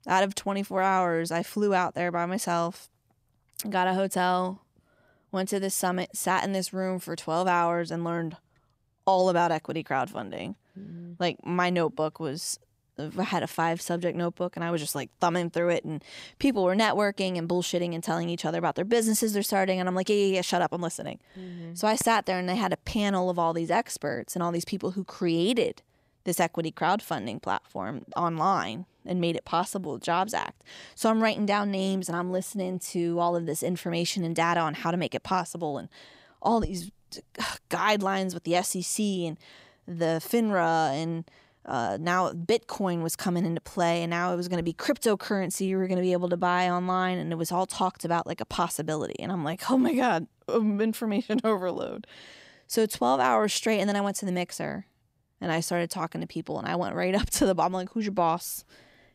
out of 24 hours, I flew out there by myself, got a hotel, went to this summit, sat in this room for 12 hours, and learned all about equity crowdfunding. Mm-hmm. Like, my notebook was. I had a five subject notebook and I was just like thumbing through it and people were networking and bullshitting and telling each other about their businesses they're starting and I'm like, yeah, yeah, yeah shut up. I'm listening. Mm-hmm. So I sat there and I had a panel of all these experts and all these people who created this equity crowdfunding platform online and made it possible, with Jobs Act. So I'm writing down names and I'm listening to all of this information and data on how to make it possible and all these d- guidelines with the SEC and the FINRA and uh, now Bitcoin was coming into play and now it was gonna be cryptocurrency You were gonna be able to buy online and it was all talked about like a possibility and I'm like, oh my god um, Information overload so 12 hours straight and then I went to the mixer and I started talking to people and I went right up to The bomb like who's your boss?